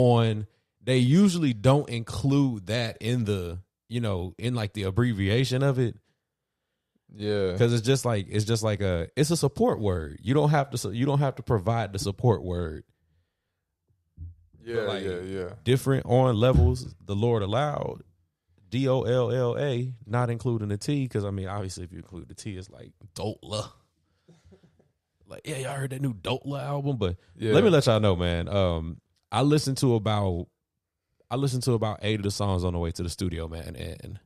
they usually don't include that in the you know in like the abbreviation of it, yeah. Because it's just like it's just like a it's a support word. You don't have to you don't have to provide the support word. Yeah, like, yeah, yeah. Different on levels. The Lord allowed D O L L A, not including the T. Because I mean, obviously, if you include the T, it's like D O L A. Like yeah, y'all heard that new D O L A album, but yeah. let me let y'all know, man. um I listened to about I listened to about eight of the songs on the way to the studio, man. And